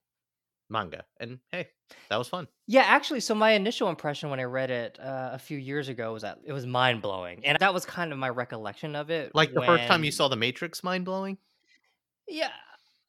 manga and hey that was fun yeah actually so my initial impression when i read it uh, a few years ago was that it was mind-blowing and that was kind of my recollection of it like the when... first time you saw the matrix mind-blowing yeah